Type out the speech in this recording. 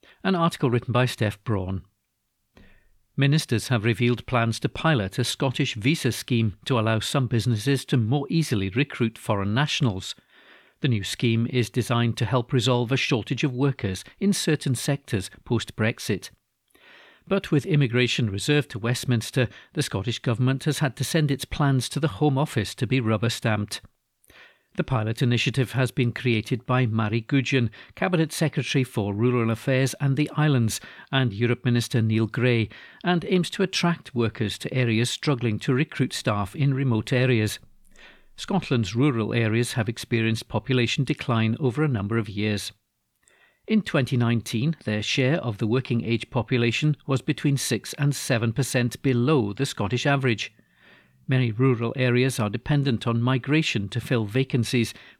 An article written by Steph Braun. Ministers have revealed plans to pilot a Scottish visa scheme to allow some businesses to more easily recruit foreign nationals. The new scheme is designed to help resolve a shortage of workers in certain sectors post-Brexit. But with immigration reserved to Westminster, the Scottish Government has had to send its plans to the Home Office to be rubber-stamped. The pilot initiative has been created by Marie Guggen, Cabinet Secretary for Rural Affairs and the Islands, and Europe Minister Neil Gray, and aims to attract workers to areas struggling to recruit staff in remote areas. Scotland's rural areas have experienced population decline over a number of years. In 2019, their share of the working age population was between 6 and 7 percent below the Scottish average. Many rural areas are dependent on migration to fill vacancies,